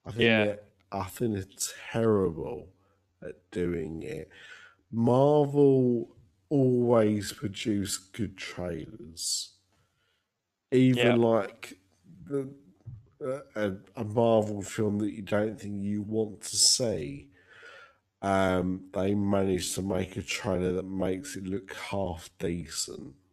I think, yeah. I think they're terrible at doing it. Marvel always produced good trailers. Even yep. like the, a Marvel film that you don't think you want to see, um, they manage to make a trailer that makes it look half decent.